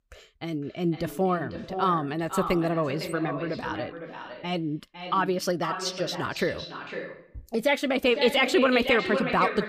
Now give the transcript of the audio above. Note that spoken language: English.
and and deformed. Um, and that's the thing that I've always remembered about it. And obviously, that's just not true. It's actually my fav- It's actually one of my favorite parts about the